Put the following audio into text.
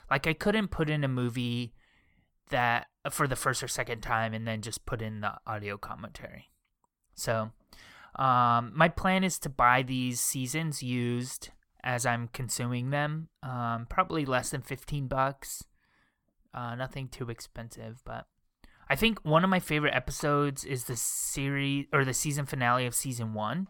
Like I couldn't put in a movie that for the first or second time, and then just put in the audio commentary. So, um, my plan is to buy these seasons used as I'm consuming them. Um, probably less than fifteen bucks. Uh, nothing too expensive. But I think one of my favorite episodes is the series or the season finale of season one.